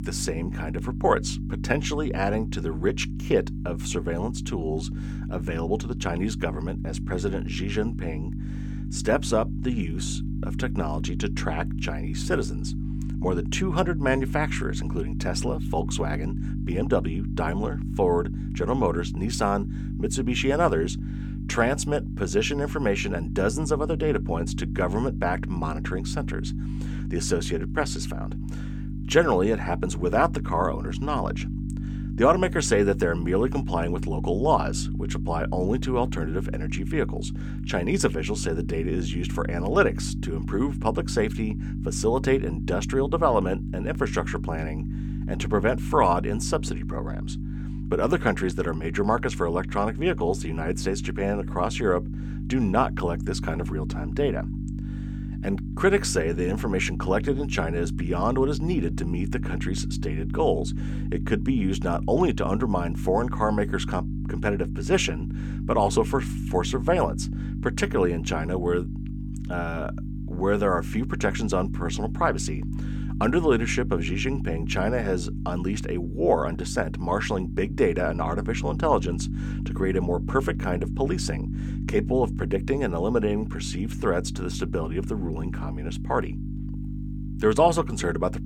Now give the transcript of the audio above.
the same kind of reports, potentially adding to the rich kit of surveillance tools available to the Chinese government as President Xi Jinping steps up the use of technology to track Chinese citizens. More than 200 manufacturers, including Tesla, Volkswagen, BMW, Daimler, Ford, General Motors, Nissan, Mitsubishi, and others, transmit position information and dozens of other data points to government-backed monitoring centers the associated press is found. generally it happens without the car owner's knowledge the automakers say that they're merely complying with local laws which apply only to alternative energy vehicles chinese officials say the data is used for analytics to improve public safety facilitate industrial development and infrastructure planning and to prevent fraud in subsidy programs. But other countries that are major markets for electronic vehicles, the United States, Japan, and across Europe, do not collect this kind of real-time data. And critics say the information collected in China is beyond what is needed to meet the country's stated goals. It could be used not only to undermine foreign car makers' comp- competitive position, but also for, f- for surveillance, particularly in China, where uh, where there are few protections on personal privacy. Under the leadership of Xi Jinping, China has unleashed a war on dissent, marshaling big data and artificial intelligence to create a more perfect kind of policing, capable of predicting and eliminating perceived threats to the stability of the ruling Communist Party. There is also concern about the